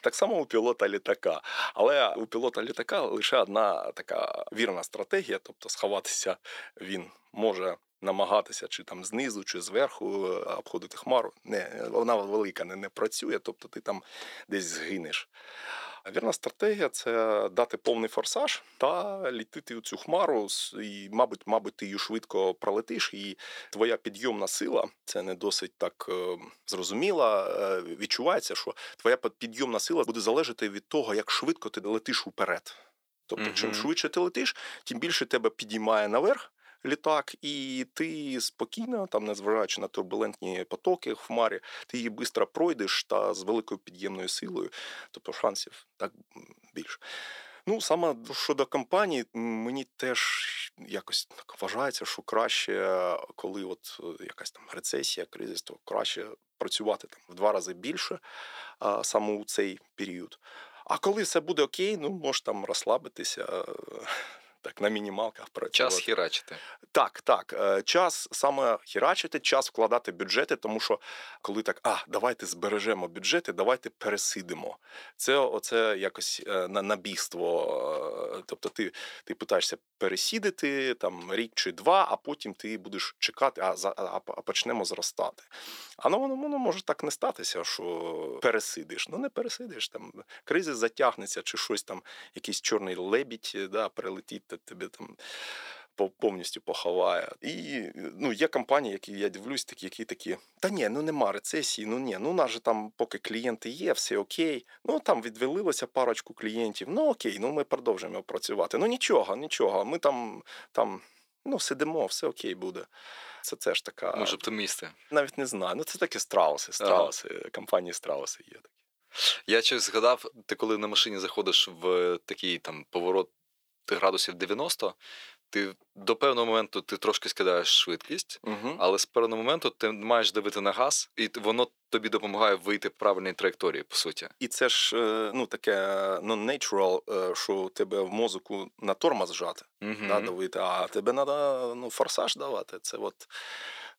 Так само у пілота літака. Але у пілота-літака лише одна така вірна стратегія. Тобто, сховатися він може намагатися чи там знизу, чи зверху обходити хмару. Не, Вона велика не працює, тобто ти там десь згинеш. А вірна стратегія це дати повний форсаж та літити у цю хмару. І, мабуть, мабуть, ти її швидко пролетиш. І твоя підйомна сила це не досить так е, зрозуміло, е, Відчувається, що твоя підйомна сила буде залежати від того, як швидко ти летиш уперед. Тобто, mm-hmm. чим швидше ти летиш, тим більше тебе підіймає наверх. Літак, і ти спокійно, там, незважаючи на турбулентні потоки в хмарі, ти її швидко пройдеш та з великою підємною силою, тобто шансів так більше. Ну, саме щодо компанії, мені теж якось так вважається, що краще, коли от якась там рецесія, криза, то краще працювати там в два рази більше саме у цей період. А коли все буде окей, ну можеш там розслабитися. Так, на мінімалках працювати час хірачити. Так, так, час саме хірачити, час вкладати бюджети, тому що коли так: а, давайте збережемо бюджети, давайте пересидимо. Це оце якось набігство. Тобто, ти, ти пытаєшся пересідити там рік чи два, а потім ти будеш чекати, а а, а а почнемо зростати. А ну ну, ну, може так не статися, що пересидиш. Ну не пересидиш там, криза затягнеться, чи щось там, якийсь чорний лебідь, да, прилетить Тебе повністю поховає. І ну, є компанії, які я дивлюсь, такі, які такі, та ні, ну нема рецесії, ну ні, ну у нас же там, поки клієнти є, все окей. Ну там відвелилося парочку клієнтів, ну окей, ну ми продовжуємо працювати. Ну нічого, нічого, ми там там, ну, сидимо, все окей, буде. Це, це ж така. Може, я навіть не знаю. Ну це такі страуси, страуси. Ага. Компанії страуси є такі. Я щось згадав, ти коли на машині заходиш в такий там поворот. Ти градусів 90, ти до певного моменту ти трошки скидаєш швидкість, uh-huh. але з певного моменту ти маєш дивити на газ, і воно тобі допомагає вийти в правильній траєкторії, по суті. І це ж ну, таке нон natural що тебе в мозоку натормат зжати, uh-huh. да, а тебе треба ну, форсаж давати. Це от